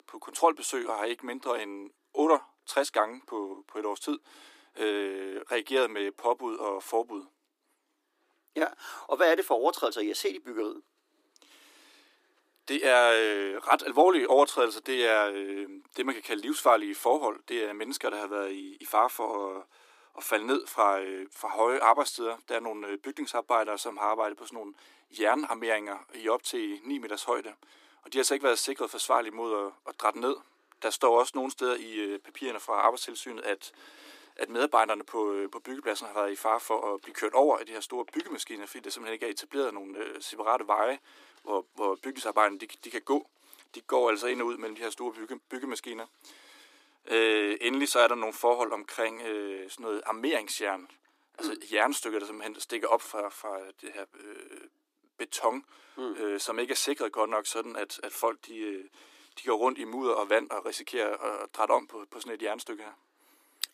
på kontrolbesøg og har ikke mindre end 68 gange på et års tid reageret med påbud og forbud. Ja, og hvad er det for overtrædelser, I har set i byggeriet? Det er øh, ret alvorlige overtrædelser. Det er øh, det, man kan kalde livsfarlige forhold. Det er mennesker, der har været i, i far for at, at falde ned fra, øh, fra høje arbejdssteder. Der er nogle øh, bygningsarbejdere, som har arbejdet på sådan nogle jernarmeringer i op til 9 meters højde, og de har så ikke været sikret forsvarligt mod at, at drætte ned. Der står også nogle steder i øh, papirerne fra arbejdstilsynet, at at medarbejderne på, på byggepladsen har været i far for at blive kørt over af de her store byggemaskiner, fordi det simpelthen ikke er etableret af nogle øh, separate veje, hvor, hvor bygningsarbejderne de, de, kan gå. De går altså ind og ud mellem de her store bygge, byggemaskiner. Øh, endelig så er der nogle forhold omkring øh, sådan noget armeringsjern, mm. altså jernstykker, der simpelthen stikker op fra, fra det her øh, beton, mm. øh, som ikke er sikret godt nok sådan, at, at folk de, de, går rundt i mudder og vand og risikerer at, at drætte om på, på sådan et jernstykke her.